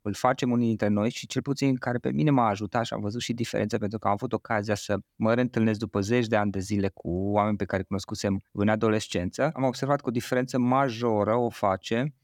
îl facem unii dintre noi și cel puțin care pe mine m-a ajutat și am văzut și diferența pentru că am avut ocazia să mă reîntâlnesc după zeci de ani de zile cu oameni pe care cunoscusem în adolescență. Am observat că o diferență majoră o face